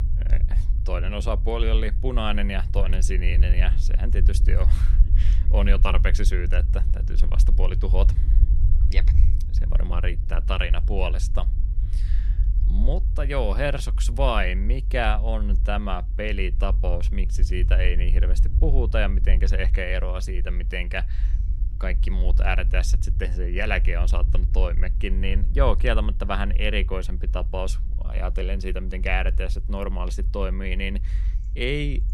Toinen osapuoli oli punainen ja toinen sininen, ja sehän tietysti jo, on jo tarpeeksi syytä, että täytyy se vastapuoli tuhota. Jep. Se varmaan riittää tarina puolesta. Mutta joo, hersoksi vain, mikä on tämä pelitapaus, miksi siitä ei niin hirveästi puhuta, ja miten se ehkä eroaa siitä, miten kaikki muut RTS sitten sen jälkeen on saattanut toimekin, niin joo, kieltämättä vähän erikoisempi tapaus, ajatellen siitä, miten RTS normaalisti toimii, niin ei